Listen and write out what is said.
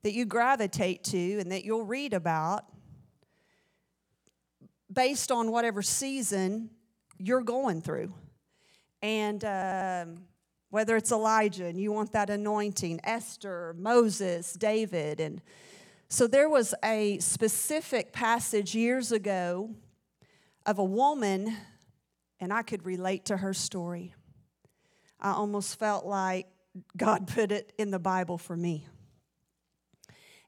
that you gravitate to and that you'll read about based on whatever season you're going through. And. Um, whether it's Elijah and you want that anointing, Esther, Moses, David. And so there was a specific passage years ago of a woman, and I could relate to her story. I almost felt like God put it in the Bible for me.